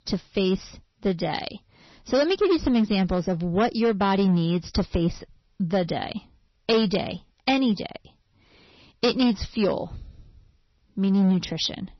to face the day? So, let me give you some examples of what your body needs to face the day, a day, any day. It needs fuel, meaning nutrition,